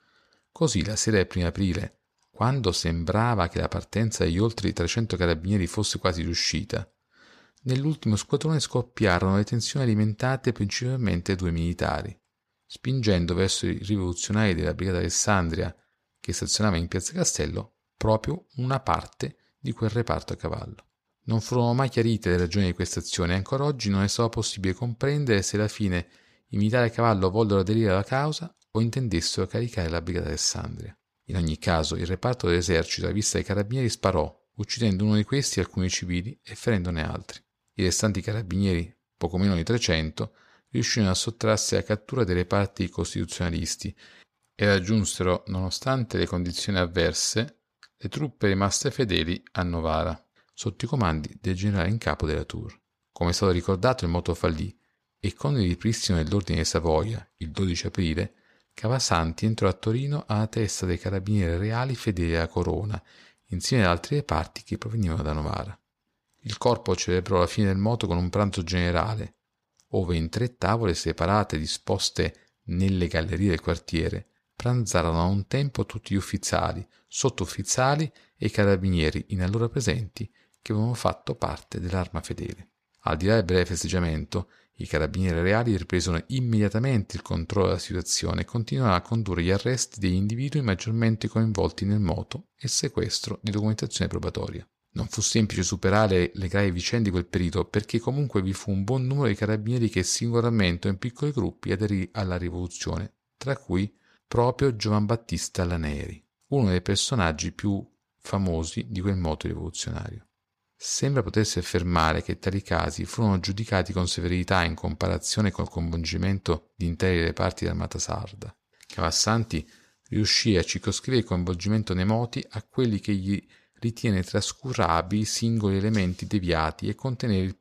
Così, la sera del 1 aprile, quando sembrava che la partenza degli oltre 300 carabinieri fosse quasi riuscita, nell'ultimo squadrone scoppiarono le tensioni alimentate principalmente dai due militari: spingendo verso i rivoluzionari della Brigata Alessandria che stazionava in Piazza Castello proprio una parte di quel reparto a cavallo. Non furono mai chiarite le ragioni di questa azione e ancora oggi non è stato possibile comprendere se alla fine i militari a cavallo vollero aderire alla causa o intendessero caricare la brigata d'Alessandria. In ogni caso, il reparto dell'esercito, a vista dei carabinieri, sparò, uccidendo uno di questi e alcuni civili e ferendone altri. I restanti carabinieri, poco meno di 300, riuscirono a sottrarsi alla cattura delle parti costituzionalisti e raggiunsero, nonostante le condizioni avverse, le truppe rimaste fedeli a Novara. Sotto i comandi del generale in capo della tour. Come è stato ricordato, il moto fallì. e Con il ripristino dell'ordine di Savoia, il 12 aprile, Cavasanti entrò a Torino alla testa dei carabinieri reali fedeli alla corona, insieme ad altri reparti che provenivano da Novara. Il corpo celebrò la fine del moto con un pranzo generale, ove in tre tavole separate disposte nelle gallerie del quartiere, pranzarono a un tempo tutti gli uffiziali, ufficiali e carabinieri in allora presenti che avevano fatto parte dell'arma fedele. Al di là del breve festeggiamento, i carabinieri reali ripresero immediatamente il controllo della situazione e continuarono a condurre gli arresti degli individui maggiormente coinvolti nel moto e sequestro di documentazione probatoria. Non fu semplice superare le gravi vicende di quel periodo perché, comunque vi fu un buon numero di carabinieri che, singolarmente, o in piccoli gruppi aderì alla rivoluzione, tra cui proprio Giovan Battista Laneri, uno dei personaggi più famosi di quel moto rivoluzionario. Sembra potersi affermare che tali casi furono giudicati con severità in comparazione col coinvolgimento di interi reparti dell'armata sarda. Cavassanti riuscì a circoscrivere il coinvolgimento nei moti a quelli che gli ritiene trascurabili singoli elementi deviati e contenere il